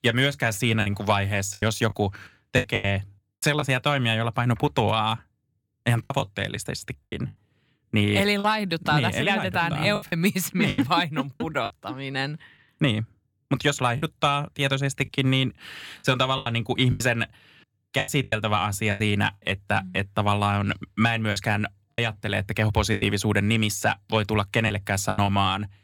ja myöskään siinä niin kuin vaiheessa, jos joku tekee sellaisia toimia, joilla paino putoaa ihan tavoitteellisestikin. Niin. Eli laihduttaa. Niin, tässä käytetään eufemismia niin. painon pudottaminen. niin. Mutta jos laihduttaa tietoisestikin, niin se on tavallaan niinku ihmisen käsiteltävä asia siinä, että, mm. et tavallaan on, mä en myöskään ajattele, että kehopositiivisuuden nimissä voi tulla kenellekään sanomaan,